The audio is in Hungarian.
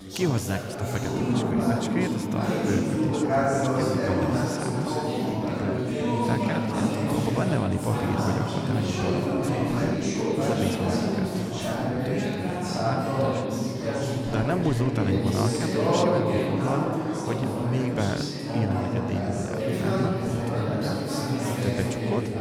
kihozzák azt a fekete kis könyvecskét, azt a bőrkötésű könyvecskét, ami benne van a számla, te belerakod a hitelkártyát, ott abban benne van egy papír, hogy akkor te mennyi borravalót szeretnél, ott is mondjuk így öt, ötöst, egy 5-öst, egy dollár, 5 de ha nem búzol utána egy vonalkát, akkor simán előfordul, hogy még beírnak neked egy nullát utána, hogy 50 legyen. Te becsukod,